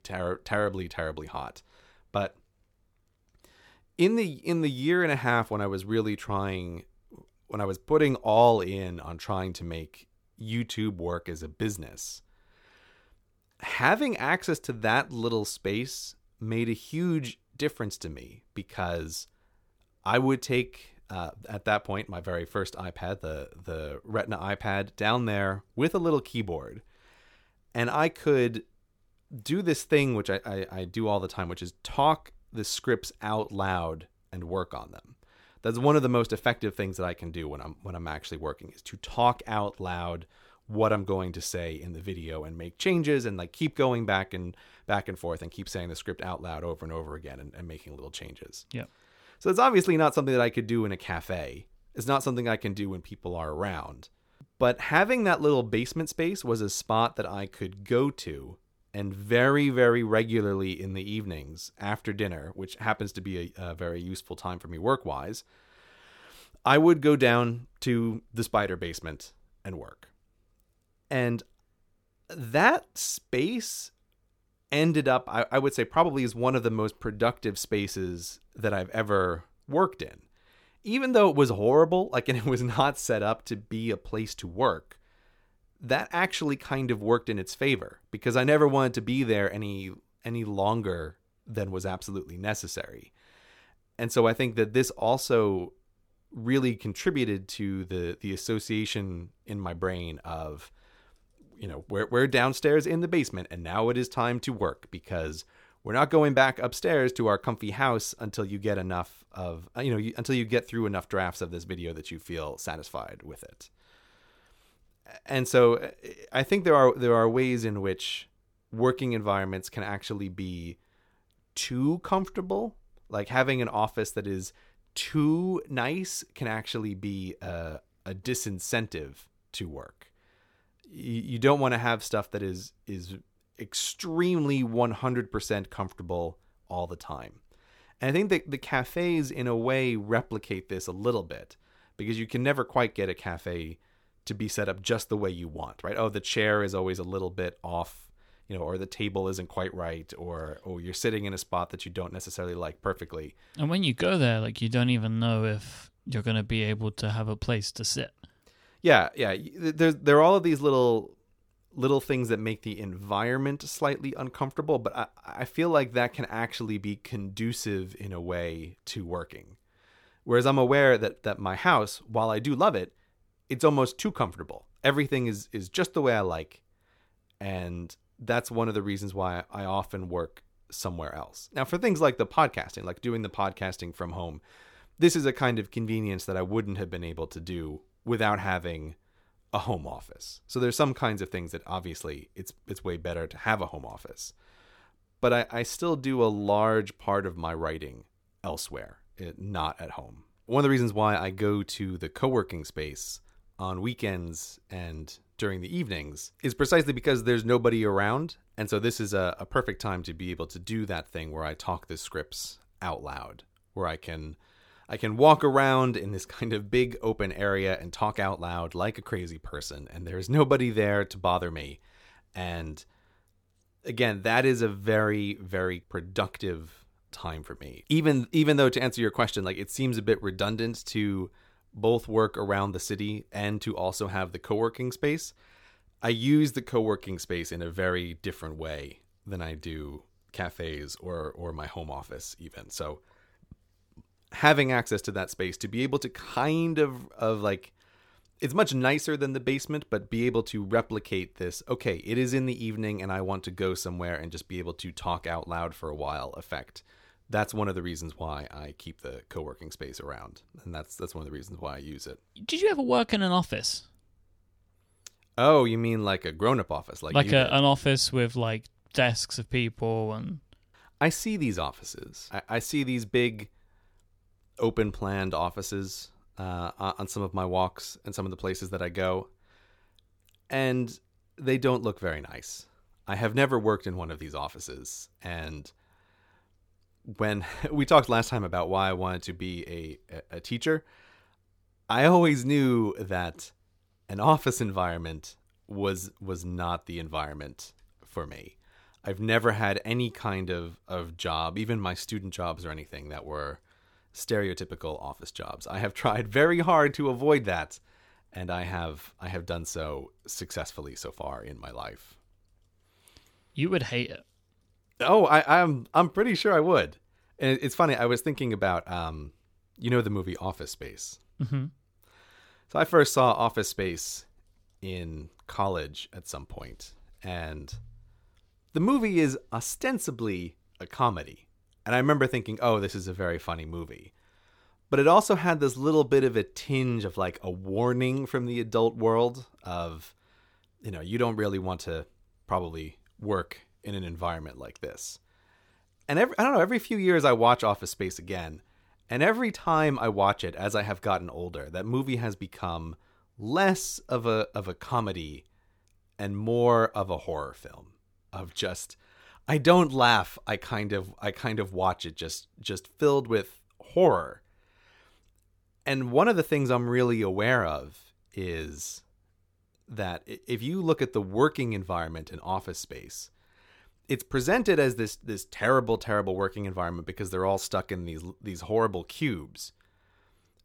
ter- terribly, terribly hot. But in the, in the year and a half when I was really trying, when I was putting all in on trying to make YouTube work as a business, having access to that little space made a huge difference to me because I would take, uh, at that point, my very first iPad, the, the Retina iPad, down there with a little keyboard, and I could do this thing which I, I, I do all the time, which is talk the scripts out loud and work on them. That's one of the most effective things that I can do when I'm when I'm actually working is to talk out loud what I'm going to say in the video and make changes and like keep going back and back and forth and keep saying the script out loud over and over again and, and making little changes. Yeah. So it's obviously not something that I could do in a cafe. It's not something I can do when people are around. But having that little basement space was a spot that I could go to and very, very regularly in the evenings after dinner, which happens to be a, a very useful time for me work wise, I would go down to the spider basement and work. And that space ended up, I, I would say, probably is one of the most productive spaces that I've ever worked in. Even though it was horrible, like, and it was not set up to be a place to work. That actually kind of worked in its favor because I never wanted to be there any any longer than was absolutely necessary. And so I think that this also really contributed to the, the association in my brain of, you know, we're, we're downstairs in the basement, and now it is time to work because we're not going back upstairs to our comfy house until you get enough of, you know you, until you get through enough drafts of this video that you feel satisfied with it. And so I think there are there are ways in which working environments can actually be too comfortable. like having an office that is too nice can actually be a, a disincentive to work. You don't want to have stuff that is is extremely 100% comfortable all the time. And I think that the cafes, in a way, replicate this a little bit because you can never quite get a cafe to be set up just the way you want, right? Oh, the chair is always a little bit off, you know, or the table isn't quite right, or oh, you're sitting in a spot that you don't necessarily like perfectly. And when you go there, like you don't even know if you're going to be able to have a place to sit. Yeah, yeah, There's, there are all of these little little things that make the environment slightly uncomfortable, but I I feel like that can actually be conducive in a way to working. Whereas I'm aware that that my house, while I do love it, it's almost too comfortable. Everything is is just the way I like, and that's one of the reasons why I often work somewhere else. Now, for things like the podcasting, like doing the podcasting from home, this is a kind of convenience that I wouldn't have been able to do without having a home office. So there's some kinds of things that obviously it's, it's way better to have a home office. but I, I still do a large part of my writing elsewhere, it, not at home. One of the reasons why I go to the co-working space, on weekends and during the evenings is precisely because there's nobody around. And so this is a, a perfect time to be able to do that thing where I talk the scripts out loud. Where I can I can walk around in this kind of big open area and talk out loud like a crazy person. And there is nobody there to bother me. And again, that is a very, very productive time for me. Even even though to answer your question, like it seems a bit redundant to both work around the city and to also have the co-working space i use the co-working space in a very different way than i do cafes or or my home office even so having access to that space to be able to kind of of like it's much nicer than the basement but be able to replicate this okay it is in the evening and i want to go somewhere and just be able to talk out loud for a while effect that's one of the reasons why i keep the co-working space around and that's that's one of the reasons why i use it did you ever work in an office oh you mean like a grown-up office like, like a, an office with like desks of people and i see these offices i, I see these big open planned offices uh, on some of my walks and some of the places that i go and they don't look very nice i have never worked in one of these offices and when we talked last time about why I wanted to be a, a teacher, I always knew that an office environment was was not the environment for me. I've never had any kind of, of job, even my student jobs or anything that were stereotypical office jobs. I have tried very hard to avoid that, and i have I have done so successfully so far in my life. You would hate it. Oh, I am I'm, I'm pretty sure I would. And it's funny. I was thinking about, um, you know, the movie Office Space. Mm-hmm. So I first saw Office Space in college at some point, and the movie is ostensibly a comedy. And I remember thinking, oh, this is a very funny movie, but it also had this little bit of a tinge of like a warning from the adult world of, you know, you don't really want to probably work in an environment like this. And every I don't know every few years I watch Office Space again, and every time I watch it as I have gotten older, that movie has become less of a of a comedy and more of a horror film of just I don't laugh. I kind of I kind of watch it just just filled with horror. And one of the things I'm really aware of is that if you look at the working environment in office space, it's presented as this this terrible, terrible working environment because they're all stuck in these these horrible cubes.